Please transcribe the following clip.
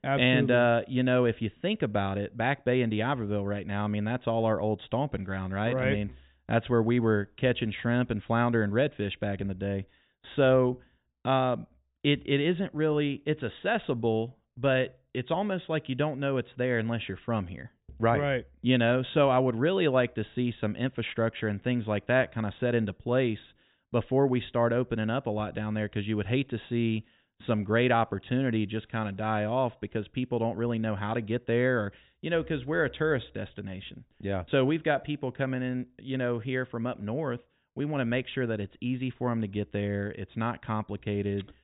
Absolutely. and uh, you know, if you think about it, Back Bay and DeIverville right now, I mean, that's all our old stomping ground, right? right. I mean, that's where we were catching shrimp and flounder and redfish back in the day. So um it it isn't really it's accessible, but it's almost like you don't know it's there unless you're from here. Right. Right. You know, so I would really like to see some infrastructure and things like that kind of set into place before we start opening up a lot down there because you would hate to see some great opportunity just kind of die off because people don't really know how to get there or you know because we're a tourist destination yeah so we've got people coming in you know here from up north we want to make sure that it's easy for them to get there it's not complicated